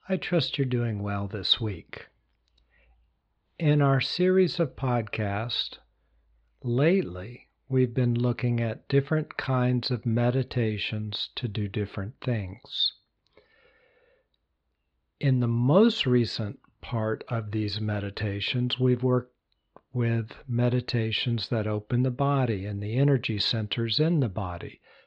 I trust you're doing well this week. In our series of podcasts, lately, we've been looking at different kinds of meditations to do different things. In the most recent part of these meditations, we've worked with meditations that open the body and the energy centers in the body